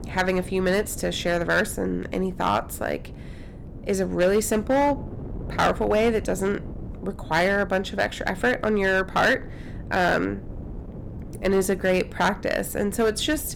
having a few minutes to share the verse and any thoughts, like, is a really simple, powerful way that doesn't require a bunch of extra effort on your part um, and is a great practice and so it's just